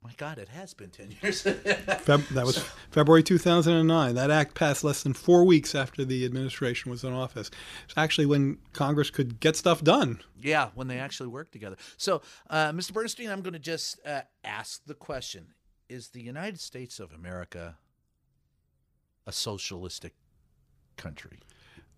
my God, it has been 10 years. Fe- that was so. February 2009. That act passed less than four weeks after the administration was in office. It's actually when Congress could get stuff done. Yeah, when they actually worked together. So, uh, Mr. Bernstein, I'm going to just uh, ask the question Is the United States of America a socialistic country?